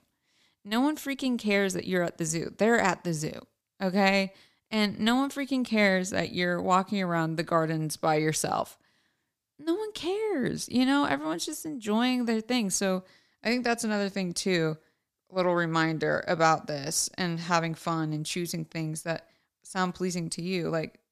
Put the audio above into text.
No one freaking cares that you're at the zoo. They're at the zoo, okay? And no one freaking cares that you're walking around the gardens by yourself. No one cares. you know, everyone's just enjoying their thing. So I think that's another thing too. A little reminder about this and having fun and choosing things that sound pleasing to you. Like